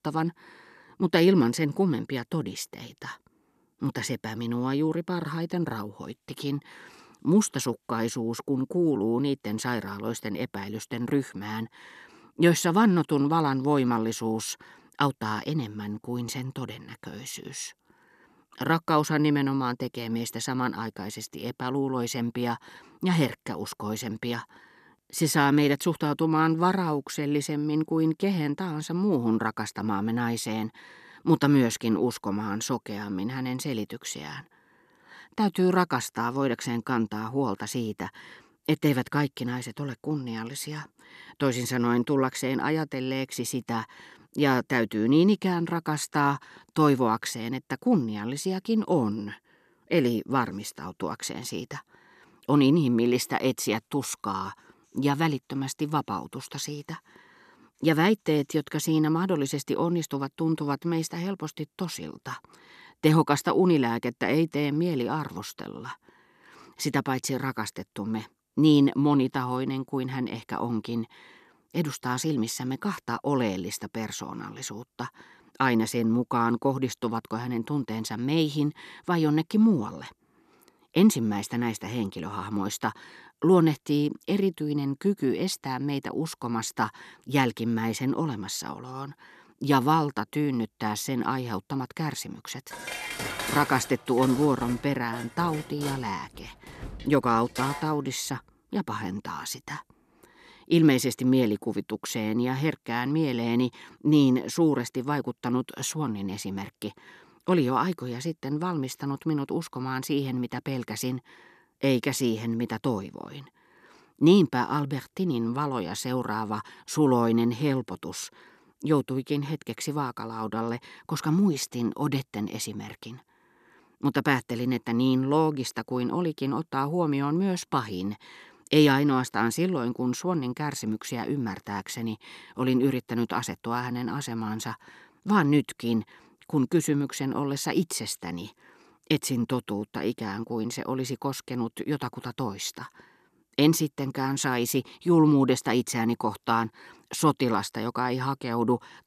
mutta ilman sen kummempia todisteita. Mutta sepä minua juuri parhaiten rauhoittikin. Mustasukkaisuus, kun kuuluu niiden sairaaloisten epäilysten ryhmään, joissa vannotun valan voimallisuus auttaa enemmän kuin sen todennäköisyys. Rakkaushan nimenomaan tekee meistä samanaikaisesti epäluuloisempia ja herkkäuskoisempia. Se saa meidät suhtautumaan varauksellisemmin kuin kehen tahansa muuhun rakastamaamme naiseen, mutta myöskin uskomaan sokeammin hänen selityksiään. Täytyy rakastaa voidakseen kantaa huolta siitä, etteivät kaikki naiset ole kunniallisia. Toisin sanoen tullakseen ajatelleeksi sitä, ja täytyy niin ikään rakastaa toivoakseen, että kunniallisiakin on. Eli varmistautuakseen siitä. On inhimillistä etsiä tuskaa ja välittömästi vapautusta siitä. Ja väitteet, jotka siinä mahdollisesti onnistuvat, tuntuvat meistä helposti tosilta. Tehokasta unilääkettä ei tee mieli arvostella. Sitä paitsi rakastettumme, niin monitahoinen kuin hän ehkä onkin, edustaa silmissämme kahta oleellista persoonallisuutta. Aina sen mukaan kohdistuvatko hänen tunteensa meihin vai jonnekin muualle. Ensimmäistä näistä henkilöhahmoista Luonnehtii erityinen kyky estää meitä uskomasta jälkimmäisen olemassaoloon, ja valta tyynnyttää sen aiheuttamat kärsimykset. Rakastettu on vuoron perään tauti ja lääke, joka auttaa taudissa ja pahentaa sitä. Ilmeisesti mielikuvitukseen ja herkkään mieleeni niin suuresti vaikuttanut Suonnin esimerkki oli jo aikoja sitten valmistanut minut uskomaan siihen, mitä pelkäsin eikä siihen, mitä toivoin. Niinpä Albertinin valoja seuraava suloinen helpotus joutuikin hetkeksi vaakalaudalle, koska muistin odetten esimerkin. Mutta päättelin, että niin loogista kuin olikin ottaa huomioon myös pahin, ei ainoastaan silloin, kun suonnin kärsimyksiä ymmärtääkseni olin yrittänyt asettua hänen asemaansa, vaan nytkin, kun kysymyksen ollessa itsestäni, Etsin totuutta ikään kuin se olisi koskenut jotakuta toista. En sittenkään saisi julmuudesta itseäni kohtaan sotilasta, joka ei hakeudu